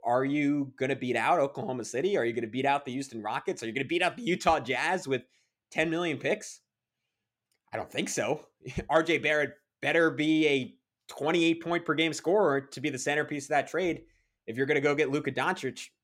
are you gonna beat out Oklahoma City? Are you gonna beat out the Houston Rockets? Are you gonna beat out the Utah Jazz with 10 million picks? I don't think so. RJ Barrett better be a 28 point per game scorer to be the centerpiece of that trade. If you're going to go get Luka Doncic